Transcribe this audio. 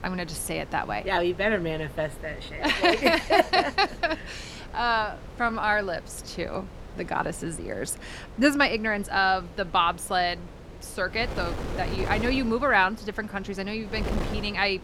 i'm gonna just say it that way yeah you better manifest that shit right? uh, from our lips to the goddess's ears this is my ignorance of the bobsled circuit though that you I know you move around to different countries. I know you've been competing. I